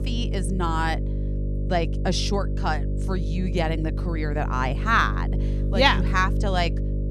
is not like a shortcut for you getting the career that I had. Like yeah. you have to like